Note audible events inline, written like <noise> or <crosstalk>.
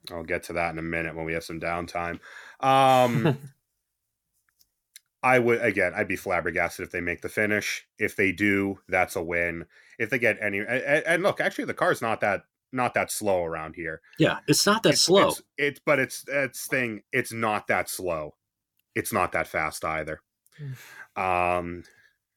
I'll get to that in a minute when we have some downtime um, <laughs> I would again I'd be flabbergasted if they make the finish if they do that's a win if they get any and, and look actually the car's not that not that slow around here yeah it's not that it, slow it's it, but it's that's thing it's not that slow it's not that fast either mm. um